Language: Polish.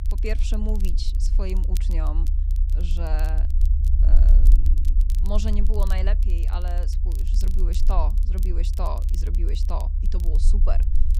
po pierwsze mówić swoim uczniom, że e, może nie było najlepiej, ale spójrz, zrobiłeś to, zrobiłeś to i zrobiłeś to, i to było super.